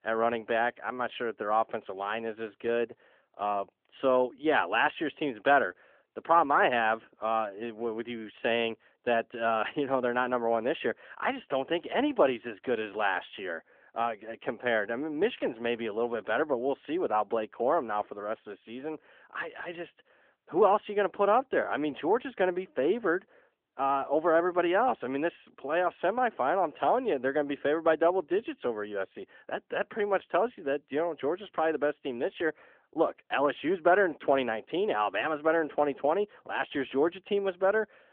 at running back. I'm not sure that their offensive line is as good. Uh, so yeah, last year's team's better. The problem I have uh, with you saying that uh, you know they're not number one this year, I just don't think anybody's as good as last year. Uh, compared, I mean, Michigan's maybe a little bit better, but we'll see. Without Blake Corum now for the rest of the season, I, I just. Who else are you going to put up there? I mean, Georgia's going to be favored uh, over everybody else. I mean, this playoff semifinal—I'm telling you—they're going to be favored by double digits over USC. That—that that pretty much tells you that you know Georgia's probably the best team this year. Look, LSU's better in 2019. Alabama's better in 2020. Last year's Georgia team was better.